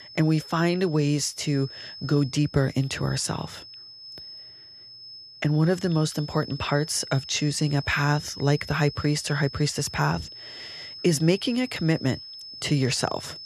and we find ways to go deeper into ourselves. And one of the most important parts of choosing a path like the high priest or high priestess path is making a commitment. To yourself,